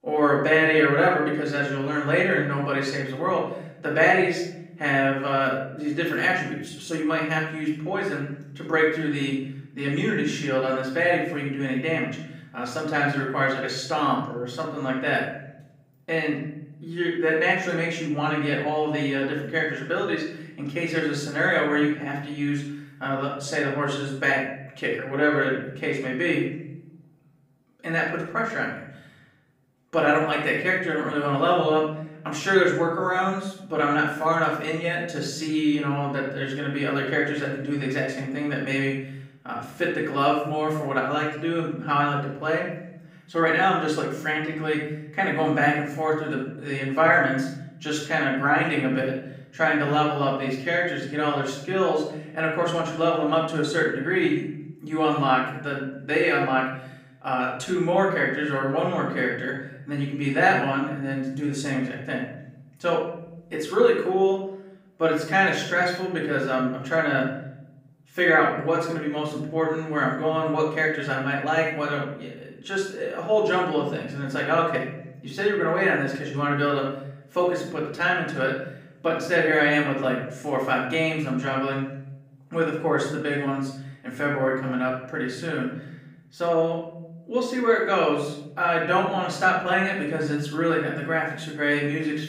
or a baddie or whatever because as you'll learn later and nobody saves the world the baddies have uh, these different attributes so you might have to use poison to break through the the immunity shield on this baddie before you can do any damage uh, sometimes it requires like a stomp or something like that and you, that naturally makes you want to get all the uh, different characters' abilities in case there's a scenario where you have to use uh, the, say the horse's back kick or whatever the case may be and that puts pressure on you but i don't like that character i don't really want to level up i'm sure there's workarounds but i'm not far enough in yet to see you know that there's going to be other characters that can do the exact same thing that maybe uh, fit the glove more for what i like to do and how i like to play so right now I'm just like frantically, kind of going back and forth through the the environments, just kind of grinding a bit, trying to level up these characters to get all their skills. And of course, once you level them up to a certain degree, you unlock the they unlock uh, two more characters or one more character, and then you can be that one and then do the same exact thing. So it's really cool, but it's kind of stressful because I'm I'm trying to figure out what's going to be most important where i'm going what characters i might like what just a whole jumble of things and it's like okay you said you were going to wait on this because you wanted to be able to focus and put the time into it but instead here i am with like four or five games i'm juggling with of course the big ones in february coming up pretty soon so we'll see where it goes I don't want to stop playing it because it's really not, The graphics are great. Music's